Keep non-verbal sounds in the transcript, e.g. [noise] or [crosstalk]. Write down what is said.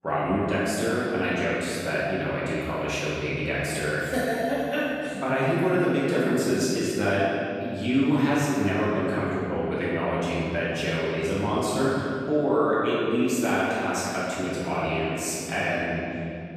Dexter, and I joked that, you know, I do call the show Baby Dexter. [laughs] but I think one of the big differences is that you has never been comfortable with acknowledging that joe is a monster or it leaves that task up to its audience and